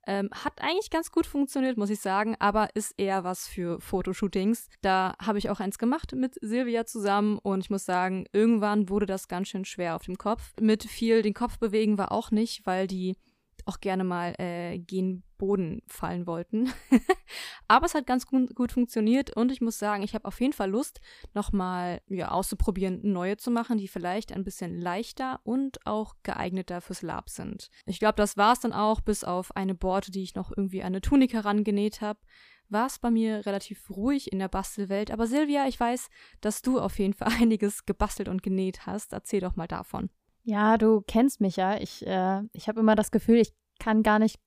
Ähm, hat eigentlich ganz gut funktioniert, muss ich sagen, aber ist eher was für Fotoshootings. Da habe ich auch eins gemacht mit Silvia zusammen und ich muss sagen, irgendwann wurde das ganz schön schwer auf dem Kopf. Mit viel den Kopf bewegen war auch nicht, weil die auch gerne mal äh, gen Boden fallen wollten. Aber es hat ganz gut, gut funktioniert und ich muss sagen, ich habe auf jeden Fall Lust, noch mal ja, auszuprobieren, neue zu machen, die vielleicht ein bisschen leichter und auch geeigneter fürs Lab sind. Ich glaube, das war es dann auch, bis auf eine Borte, die ich noch irgendwie eine Tunika herangenäht habe, war es bei mir relativ ruhig in der Bastelwelt. Aber Silvia, ich weiß, dass du auf jeden Fall einiges gebastelt und genäht hast. Erzähl doch mal davon. Ja, du kennst mich ja. Ich, äh, ich habe immer das Gefühl, ich kann gar nicht